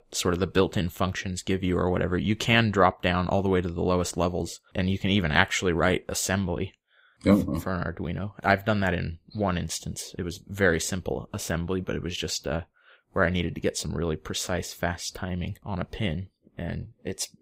sort of the built-in functions give you or whatever, you can drop down all the way to the lowest levels and you can even actually write assembly mm-hmm. for, for an Arduino. I've done that in one instance. It was very simple assembly, but it was just uh where I needed to get some really precise fast timing on a pin. And it's